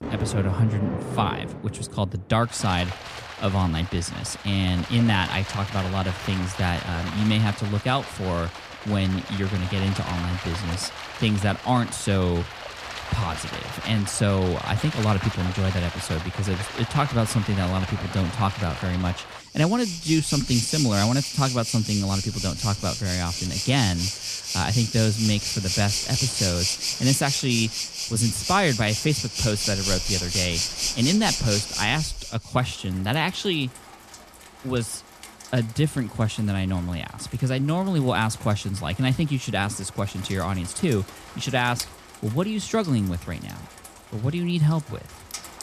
episode 105, which was called The Dark Side of Online Business. And in that, I talked about a lot of things that um, you may have to look out for when you're going to get into online business, things that aren't so positive and so i think a lot of people enjoy that episode because it was it talked about something that a lot of people don't talk about very much and i wanted to do something similar i wanted to talk about something a lot of people don't talk about very often again uh, i think those make for the best episodes and this actually was inspired by a facebook post that i wrote the other day and in that post i asked a question that actually was a different question than i normally ask because i normally will ask questions like and i think you should ask this question to your audience too you should ask well what are you struggling with right now or what do you need help with